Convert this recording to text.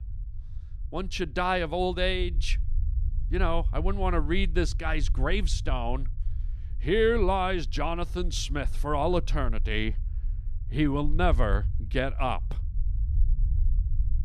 One should die of old age. You know, I wouldn't want to read this guy's gravestone. Here lies Jonathan Smith for all eternity. He will never get up.